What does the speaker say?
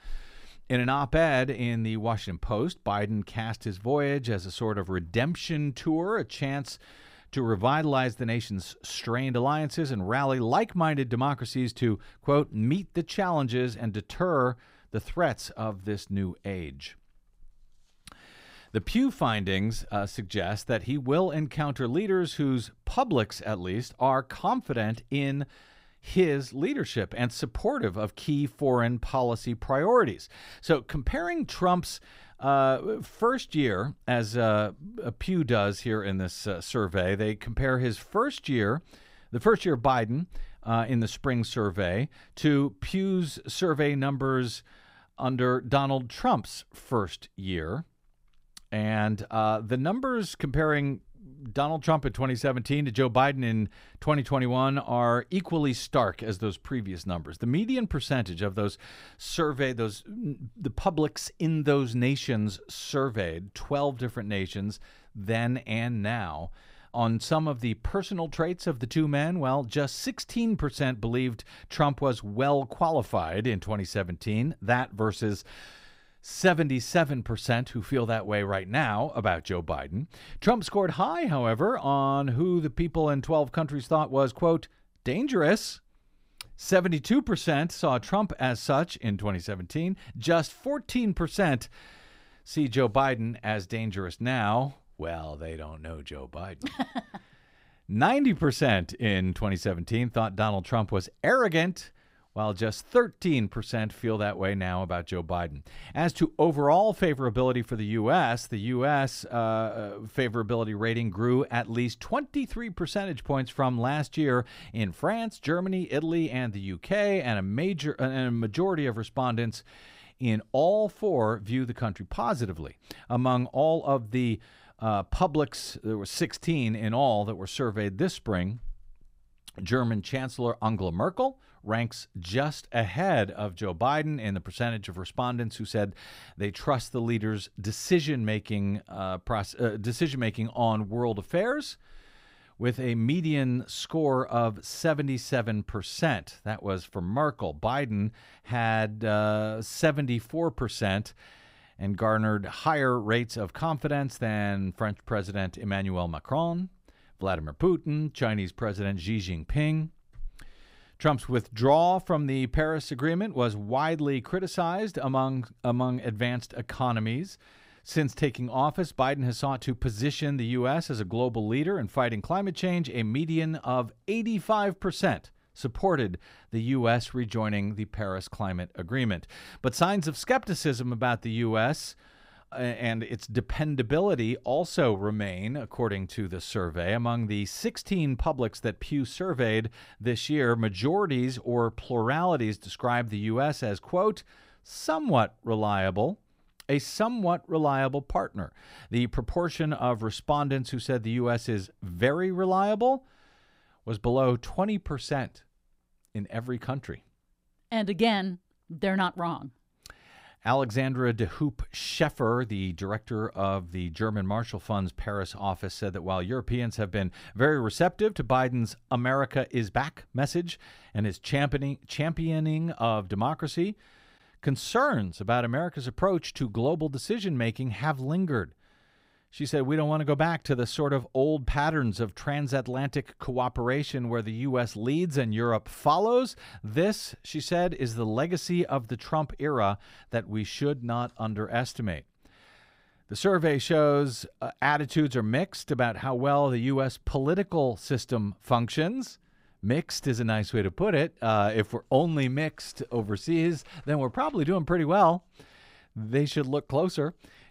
In an op ed in the Washington Post, Biden cast his voyage as a sort of redemption tour, a chance to revitalize the nation's strained alliances and rally like minded democracies to, quote, meet the challenges and deter the threats of this new age. The Pew findings uh, suggest that he will encounter leaders whose publics at least are confident in his leadership and supportive of key foreign policy priorities. So comparing Trump's uh, first year, as uh, a Pew does here in this uh, survey, they compare his first year, the first year of Biden uh, in the spring survey, to Pew's survey numbers under Donald Trump's first year. And uh, the numbers comparing Donald Trump in 2017 to Joe Biden in 2021 are equally stark as those previous numbers. The median percentage of those surveyed, those the publics in those nations surveyed, 12 different nations then and now, on some of the personal traits of the two men. Well, just 16 percent believed Trump was well qualified in 2017. That versus. 77% who feel that way right now about Joe Biden. Trump scored high, however, on who the people in 12 countries thought was, quote, dangerous. 72% saw Trump as such in 2017. Just 14% see Joe Biden as dangerous now. Well, they don't know Joe Biden. 90% in 2017 thought Donald Trump was arrogant. While just 13% feel that way now about Joe Biden, as to overall favorability for the U.S., the U.S. Uh, favorability rating grew at least 23 percentage points from last year. In France, Germany, Italy, and the U.K., and a major, uh, and a majority of respondents in all four view the country positively. Among all of the uh, publics, there were 16 in all that were surveyed this spring. German Chancellor Angela Merkel ranks just ahead of Joe Biden in the percentage of respondents who said they trust the leader's decision-making uh, proce- uh, decision-making on world affairs with a median score of 77%. That was for Merkel. Biden had uh, 74% and garnered higher rates of confidence than French President Emmanuel Macron. Vladimir Putin, Chinese President Xi Jinping. Trump's withdrawal from the Paris Agreement was widely criticized among, among advanced economies. Since taking office, Biden has sought to position the U.S. as a global leader in fighting climate change. A median of 85% supported the U.S. rejoining the Paris Climate Agreement. But signs of skepticism about the U.S and its dependability also remain according to the survey among the sixteen publics that pew surveyed this year majorities or pluralities describe the us as quote somewhat reliable a somewhat reliable partner the proportion of respondents who said the us is very reliable was below twenty percent in every country. and again they're not wrong. Alexandra de Hoop Scheffer, the director of the German Marshall Fund's Paris office, said that while Europeans have been very receptive to Biden's America is Back message and his championing of democracy, concerns about America's approach to global decision making have lingered. She said, we don't want to go back to the sort of old patterns of transatlantic cooperation where the U.S. leads and Europe follows. This, she said, is the legacy of the Trump era that we should not underestimate. The survey shows uh, attitudes are mixed about how well the U.S. political system functions. Mixed is a nice way to put it. Uh, if we're only mixed overseas, then we're probably doing pretty well they should look closer